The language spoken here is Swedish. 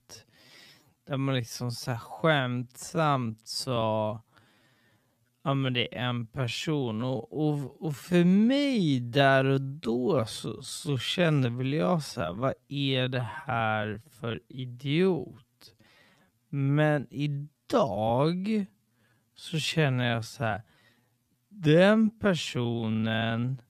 där man liksom så skämtsamt sa Ja, men det är en person och, och, och för mig där och då så, så kände väl jag så här, vad är det här för idiot? Men idag så känner jag så här, den personen